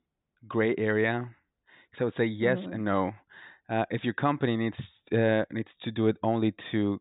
gray area. So I would say yes mm-hmm. and no. Uh, if your company needs uh, needs to do it only to